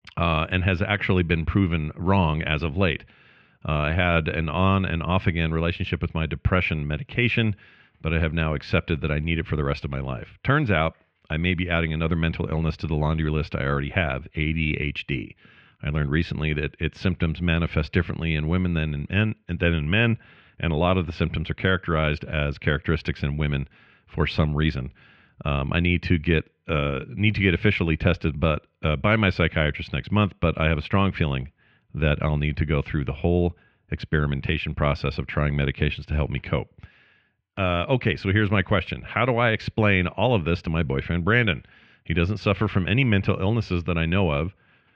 uh, and has actually been proven wrong as of late. Uh, I had an on and off again relationship with my depression medication, but I have now accepted that I need it for the rest of my life. Turns out, I may be adding another mental illness to the laundry list I already have: ADHD. I learned recently that its symptoms manifest differently in women than in men, and in men, and a lot of the symptoms are characterized as characteristics in women for some reason. Um, I need to get uh need to get officially tested but uh, by my psychiatrist next month but i have a strong feeling that i'll need to go through the whole experimentation process of trying medications to help me cope uh, okay so here's my question how do i explain all of this to my boyfriend brandon he doesn't suffer from any mental illnesses that i know of